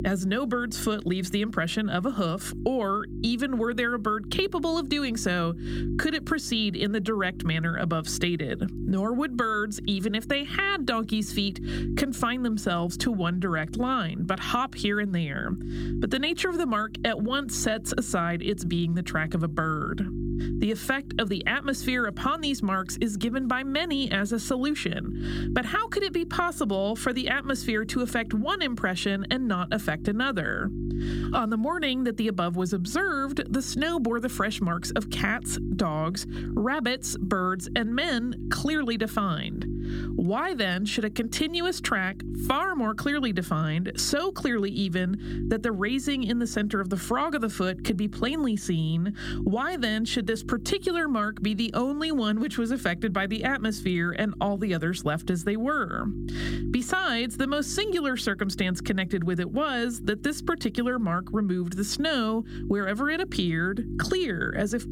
as no bird's foot leaves the impression of a hoof, or even were there a bird capable of doing so, could it proceed in the direct manner above stated. Nor would birds, even if they had donkey's feet, confine themselves to one direct line, but hop here and there. But the nature of the mark at once sets aside its being the track of a bird. The effect of the atmosphere upon these marks is given by many as a solution, but how could it be possible for the atmosphere to affect one impression and not affect another? On the morning that the above was observed, the snow bore the fresh marks of cats, dogs, rabbits, birds, and men clearly defined. Why then should a continuous track? Far more clearly defined, so clearly even that the raising in the center of the frog of the foot could be plainly seen. Why then should this particular mark be the only one which was affected by the atmosphere and all the others left as they were? Besides, the most singular circumstance connected with it was that this particular mark removed the snow, wherever it appeared, clear, as if